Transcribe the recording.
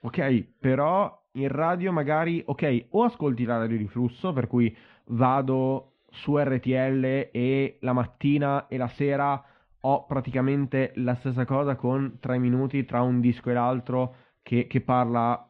Ok, però in radio magari, ok, o ascolti la radio di flusso, per cui vado su RTL e la mattina e la sera. Ho praticamente la stessa cosa con tre minuti tra un disco e l'altro che, che parla